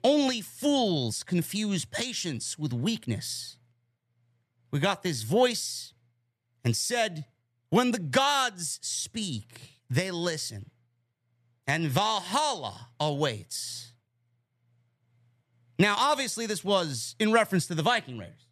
Only fools confuse patience with weakness. We got this voice and said, When the gods speak, they listen. And Valhalla awaits. Now, obviously, this was in reference to the Viking Raiders.